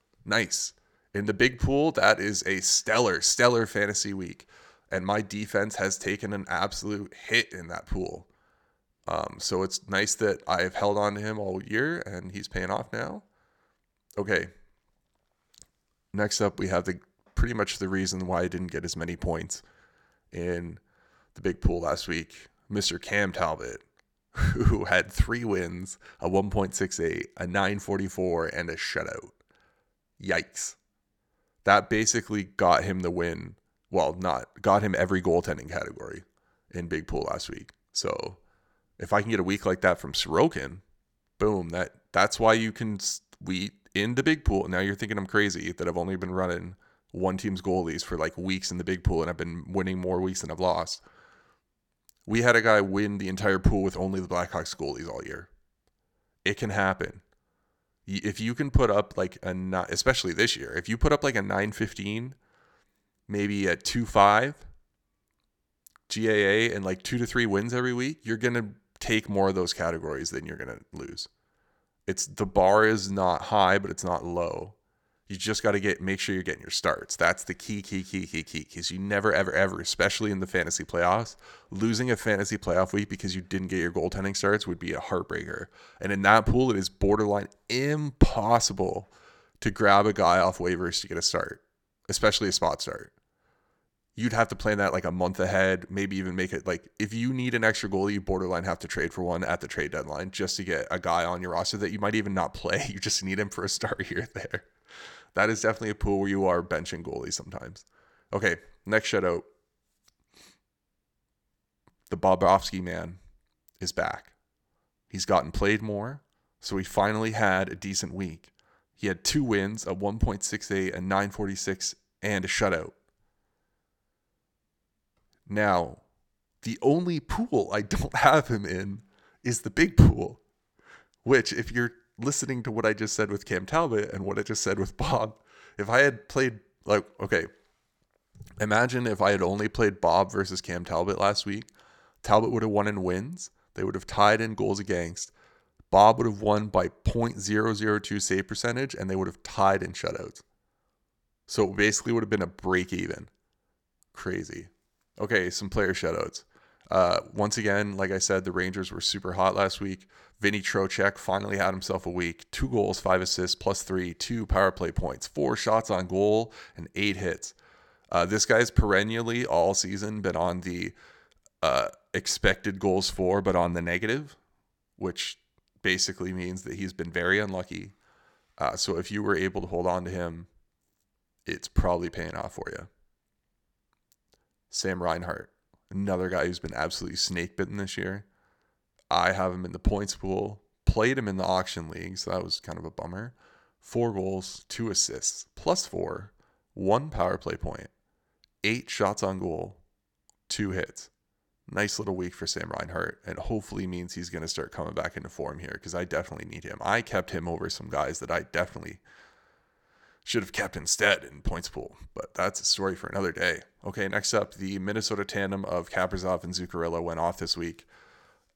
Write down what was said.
nice in the big pool that is a stellar stellar fantasy week and my defense has taken an absolute hit in that pool um, so it's nice that i've held on to him all year and he's paying off now okay next up we have the pretty much the reason why i didn't get as many points in the big pool last week mr cam talbot who had three wins a 1.68 a 9.44 and a shutout yikes that basically got him the win well not got him every goaltending category in big pool last week so if I can get a week like that from Sorokin, boom, that, that's why you can. We in the big pool, now you're thinking I'm crazy that I've only been running one team's goalies for like weeks in the big pool and I've been winning more weeks than I've lost. We had a guy win the entire pool with only the Blackhawks goalies all year. It can happen. If you can put up like a not, especially this year, if you put up like a 9.15, maybe a 2 5 GAA and like two to three wins every week, you're going to take more of those categories then you're going to lose. It's the bar is not high but it's not low. You just got to get make sure you're getting your starts. That's the key key key key key because you never ever ever especially in the fantasy playoffs, losing a fantasy playoff week because you didn't get your goaltending starts would be a heartbreaker. And in that pool it is borderline impossible to grab a guy off waivers to get a start, especially a spot start. You'd have to plan that like a month ahead. Maybe even make it like if you need an extra goalie, you borderline have to trade for one at the trade deadline just to get a guy on your roster that you might even not play. You just need him for a start here, there. That is definitely a pool where you are benching goalies sometimes. Okay, next shout out, the Bobrovsky man is back. He's gotten played more, so he finally had a decent week. He had two wins, a one point six eight and nine forty six, and a shutout now the only pool i don't have him in is the big pool which if you're listening to what i just said with cam talbot and what i just said with bob if i had played like okay imagine if i had only played bob versus cam talbot last week talbot would have won in wins they would have tied in goals against bob would have won by 0.002 save percentage and they would have tied in shutouts so it basically would have been a break even crazy Okay, some player shoutouts. Uh, once again, like I said, the Rangers were super hot last week. Vinny Trocheck finally had himself a week two goals, five assists, plus three, two power play points, four shots on goal, and eight hits. Uh, this guy's perennially all season been on the uh, expected goals for, but on the negative, which basically means that he's been very unlucky. Uh, so if you were able to hold on to him, it's probably paying off for you. Sam Reinhart, another guy who's been absolutely snake bitten this year. I have him in the points pool, played him in the auction league, so that was kind of a bummer. Four goals, two assists, plus four, one power play point, eight shots on goal, two hits. Nice little week for Sam Reinhardt. And hopefully means he's gonna start coming back into form here because I definitely need him. I kept him over some guys that I definitely should have kept instead in points pool, but that's a story for another day. Okay, next up, the Minnesota tandem of Kaprizov and Zuccarello went off this week.